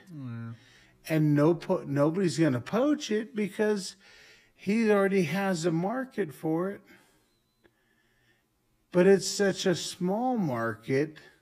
Mm. And no po- nobody's going to poach it because he already has a market for it. But it's such a small market